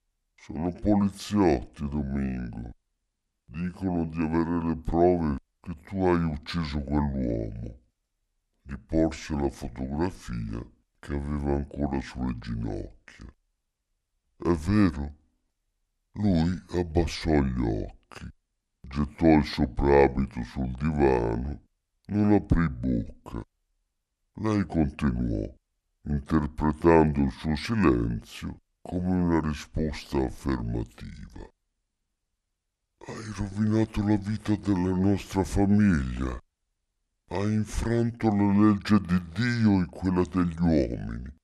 Sono poliziotti, domingo. Dicono di avere le prove che tu hai ucciso quell'uomo. Gli porse la fotografia che aveva ancora sulle ginocchia. È vero? Lui abbassò gli occhi, gettò il soprabito sul divano, non aprì bocca. Lei continuò interpretando il suo silenzio come una risposta affermativa. Hai rovinato la vita della nostra famiglia. Hai infranto la legge di Dio e quella degli uomini.